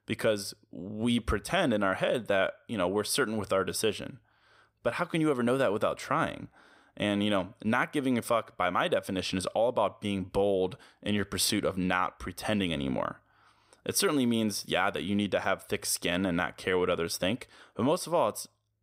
because we pretend in our head that you know we're certain with our decision. But how can you ever know that without trying? And you know, not giving a fuck by my definition is all about being bold in your pursuit of not pretending anymore. It certainly means yeah that you need to have thick skin and not care what others think, but most of all it's